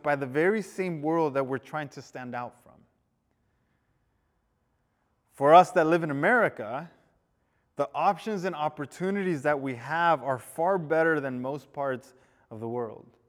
by the very same world that we're trying to stand out from. For us that live in America, the options and opportunities that we have are far better than most parts of the world.